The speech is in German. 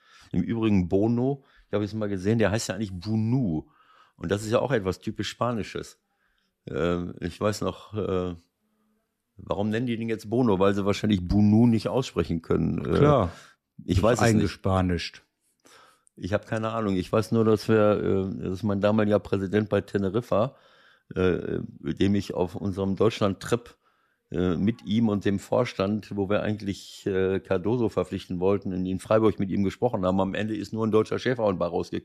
Im Übrigen, Bono, ich habe es mal gesehen, der heißt ja eigentlich Bunu. Und das ist ja auch etwas typisch Spanisches. Ich weiß noch, warum nennen die den jetzt Bono? Weil sie wahrscheinlich Bunu nicht aussprechen können. Na klar, ich, ich weiß es nicht. Ich habe keine Ahnung. Ich weiß nur, dass wir, das ist mein damaliger Präsident bei Teneriffa, mit dem ich auf unserem deutschland Deutschlandtrip mit ihm und dem Vorstand, wo wir eigentlich Cardoso verpflichten wollten, in Freiburg mit ihm gesprochen haben. Am Ende ist nur ein deutscher Chefhauptmann